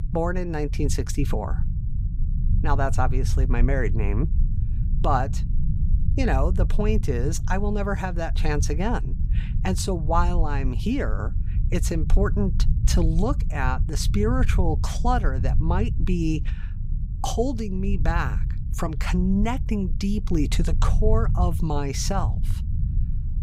Now, that's obviously my married name, but you know, the point is, I will never have that chance again. And so while I'm here, it's important to look at the spiritual clutter that might be holding me back from connecting deeply to the core of myself.